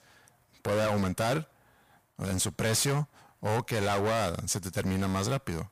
puede aumentar en su precio o que el agua se te termina más rápido.